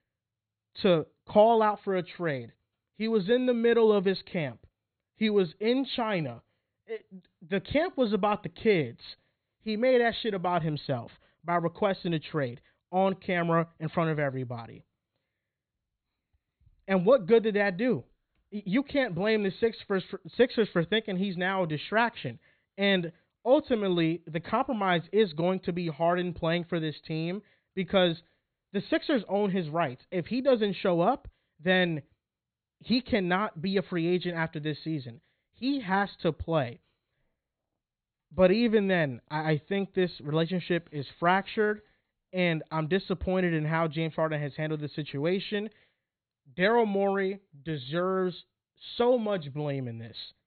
to call out for a trade. He was in the middle of his camp. He was in China. It, the camp was about the kids. He made that shit about himself by requesting a trade on camera in front of everybody. And what good did that do? You can't blame the Sixers for thinking he's now a distraction. And Ultimately, the compromise is going to be hard in playing for this team because the Sixers own his rights. If he doesn't show up, then he cannot be a free agent after this season. He has to play. But even then, I think this relationship is fractured, and I'm disappointed in how James Harden has handled the situation. Daryl Morey deserves so much blame in this.